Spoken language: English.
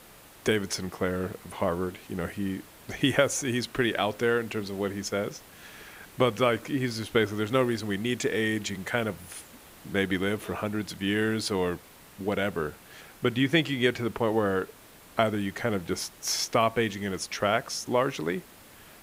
David Sinclair of Harvard, you know, he. He yes he's pretty out there in terms of what he says, but like he's just basically there's no reason we need to age. You can kind of maybe live for hundreds of years or whatever. But do you think you can get to the point where either you kind of just stop aging in its tracks largely?